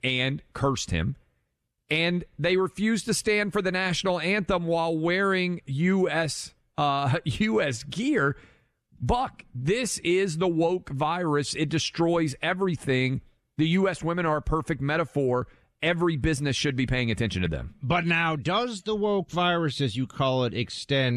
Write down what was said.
and cursed him, and they refused to stand for the national anthem while wearing U.S. Uh, U.S. gear. Buck, this is the woke virus. It destroys everything. The U.S. women are a perfect metaphor. Every business should be paying attention to them. But now, does the woke virus, as you call it,